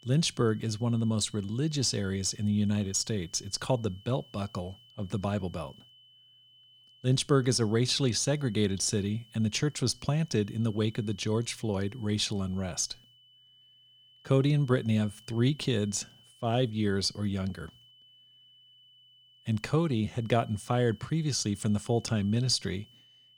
Lynchburg is one of the most religious areas in the United States. It's called the belt buckle of the Bible Belt. Lynchburg is a racially segregated city, and the church was planted in the wake of the George Floyd racial unrest. Cody and Brittany have three kids, five years or younger. And Cody had gotten fired previously from the full time ministry,